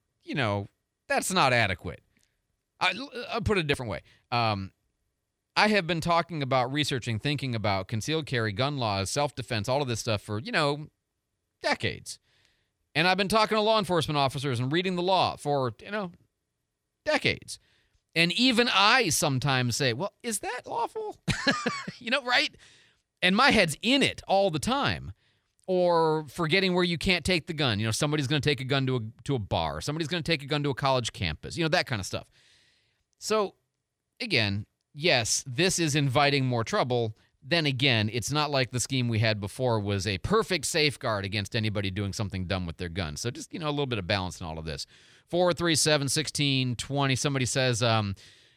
you know that's not adequate. I, I'll put it a different way. Um, I have been talking about researching, thinking about concealed carry gun laws, self defense, all of this stuff for you know decades, and I've been talking to law enforcement officers and reading the law for you know decades, and even I sometimes say, "Well, is that lawful?" you know, right? And my head's in it all the time or forgetting where you can't take the gun. You know, somebody's going to take a gun to a to a bar. Somebody's going to take a gun to a college campus. You know, that kind of stuff. So again, yes, this is inviting more trouble. Then again, it's not like the scheme we had before was a perfect safeguard against anybody doing something dumb with their gun. So just, you know, a little bit of balance in all of this. 4, 3, 4371620 somebody says um